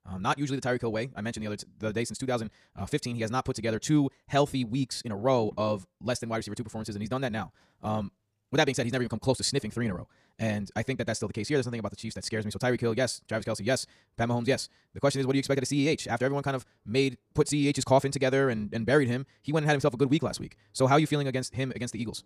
Um, not usually the Tyreek Hill way. I mentioned the other t- the other day since 2015, he has not put together two healthy weeks in a row of less than wide receiver two performances, and he's done that now. Um, with that being said, he's never even come close to sniffing three in a row. And I think that that's still the case here. There's nothing about the Chiefs that scares me. So, Tyreek Hill, yes. Travis Kelsey, yes. Pat Mahomes, yes. The question is, what do you expect at a CEH after everyone kind of made. Put CEH's coffin together and and buried him. He went and had himself a good week last week. So how are you feeling against him against the Eagles?